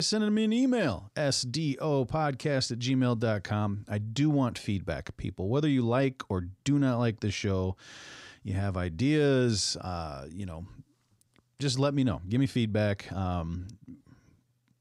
sending me an email, sdopodcast at gmail.com. I do want feedback, people. Whether you like or do not like the show, you have ideas, uh, you know, just let me know. Give me feedback. Um,